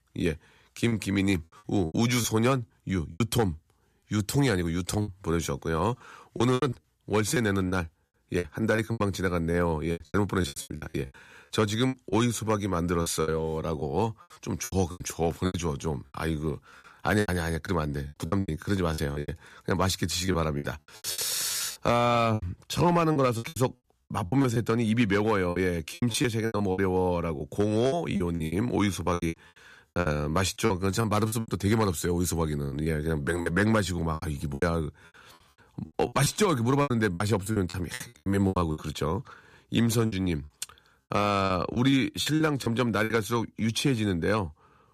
예. 김, 김이님, 우, 우주소년, 유, 유통. 유통이 아니고 유통 보내주셨고요. 오늘은 월세 내는 날. 예, 한 달이 금방 지나갔네요. 예, 잘못 보내셨습니다. 예. 저 지금, 오이소박이 만들었어요. 라고, 좀 줘, 그럼 줘, 보내줘, 좀. 아이고. 아니야, 아니야, 아니야. 그러면 안 돼. 부담되니까. 그러지 마세요. 예. 그냥 맛있게 드시기 바랍니다. 아, 처음 하는 거라서 계속 맛보면서 했더니 입이 매워요. 예, 김치의 세계 너무 어려워. 라고, 0525님, 오이소박이. 아, 맛있죠. 그건 참 맛없으면 또 되게 맛없어요. 오이소박이는. 예, 그냥 맹맹 마시고 막, 아, 이게 뭐야. 어, 맛있죠? 이렇게 물어봤는데 맛이 없으면 참 애매모호하고 그렇죠. 임선주님, 아, 우리 신랑 점점 날이 갈수록 유치해지는데요.